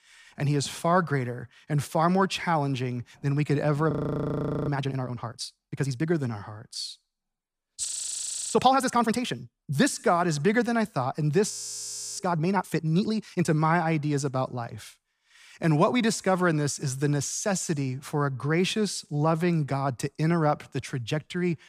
and He is far greater and far more challenging than we could ever imagine in our own hearts because He's bigger than our hearts. So Paul has this confrontation. This God is bigger than I thought, and this God may not fit neatly into my ideas about life. And what we discover in this is the necessity for a gracious, loving God to interrupt the trajectory